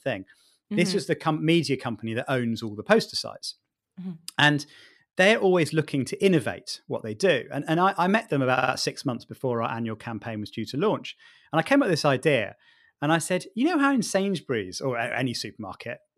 thing. Mm-hmm. This was the com- media company that owns all the poster sites mm-hmm. and they're always looking to innovate what they do. And, and I, I met them about six months before our annual campaign was due to launch. And I came up with this idea. And I said, You know how in Sainsbury's, or any supermarket